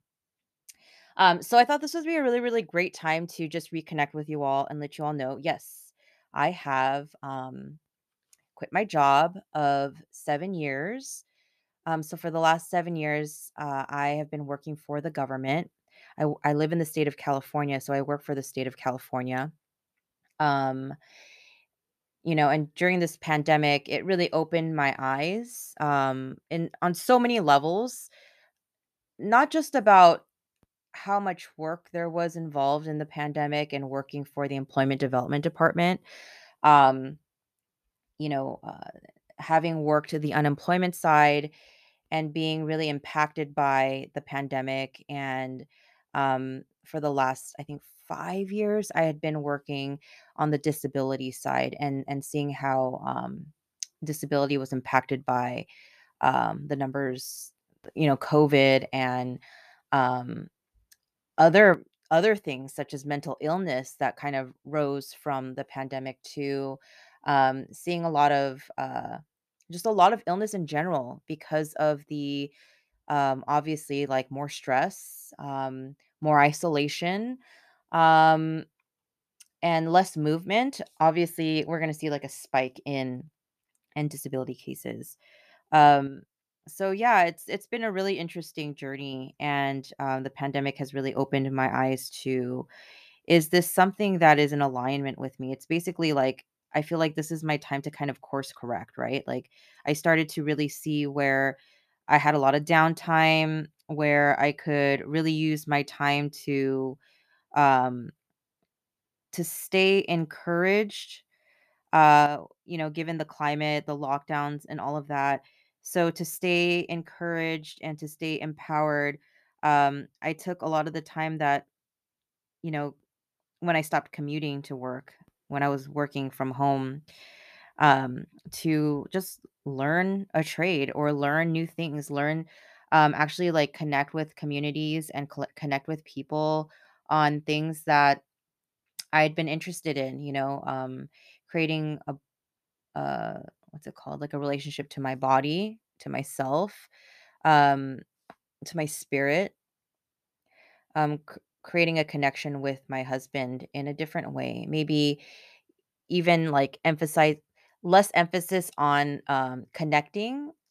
So, I thought this would be a really, really great time to just reconnect with you all and let you all know yes, I have um, quit my job of seven years. Um, so for the last seven years, uh, I have been working for the government. I, I live in the state of California, so I work for the state of California. Um, you know, and during this pandemic, it really opened my eyes um, in on so many levels. Not just about how much work there was involved in the pandemic and working for the Employment Development Department. Um, you know, uh, having worked the unemployment side. And being really impacted by the pandemic, and um, for the last, I think, five years, I had been working on the disability side and and seeing how um, disability was impacted by um, the numbers, you know, COVID and um, other other things such as mental illness that kind of rose from the pandemic to um, seeing a lot of. Uh, just a lot of illness in general because of the um, obviously like more stress um, more isolation um, and less movement obviously we're going to see like a spike in and disability cases um, so yeah it's it's been a really interesting journey and um, the pandemic has really opened my eyes to is this something that is in alignment with me it's basically like I feel like this is my time to kind of course correct, right? Like I started to really see where I had a lot of downtime, where I could really use my time to um, to stay encouraged. Uh, you know, given the climate, the lockdowns, and all of that, so to stay encouraged and to stay empowered, um, I took a lot of the time that you know when I stopped commuting to work when i was working from home um to just learn a trade or learn new things learn um actually like connect with communities and cl- connect with people on things that i'd been interested in you know um creating a uh what's it called like a relationship to my body to myself um to my spirit um c- Creating a connection with my husband in a different way, maybe even like emphasize less emphasis on um, connecting,